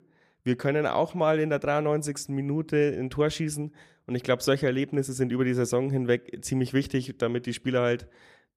Wir können auch mal in der 93. Minute ein Tor schießen und ich glaube, solche Erlebnisse sind über die Saison hinweg ziemlich wichtig, damit die Spieler halt